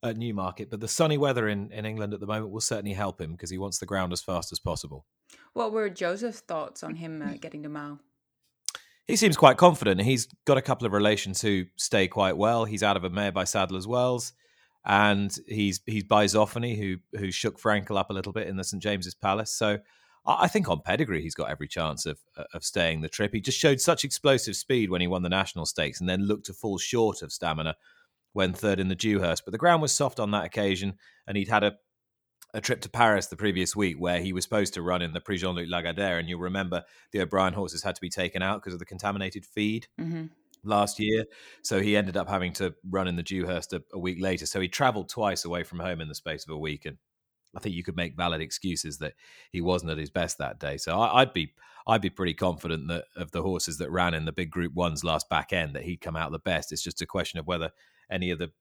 at Newmarket. But the sunny weather in, in England at the moment will certainly help him because he wants the ground as fast as possible. What were Joseph's thoughts on him uh, getting the mile? He seems quite confident. He's got a couple of relations who stay quite well. He's out of a mare by Sadler's Wells. And he's he's Zoffany, who who shook Frankel up a little bit in the St. James's Palace. So I think on pedigree, he's got every chance of of staying the trip. He just showed such explosive speed when he won the national stakes and then looked to fall short of stamina when third in the Dewhurst. But the ground was soft on that occasion. And he'd had a a trip to Paris the previous week where he was supposed to run in the Pri Jean Luc Lagardère. And you'll remember the O'Brien horses had to be taken out because of the contaminated feed. Mm mm-hmm. Last year, so he ended up having to run in the Dewhurst a, a week later. So he travelled twice away from home in the space of a week, and I think you could make valid excuses that he wasn't at his best that day. So I, I'd be I'd be pretty confident that of the horses that ran in the big group ones last back end, that he'd come out the best. It's just a question of whether any of the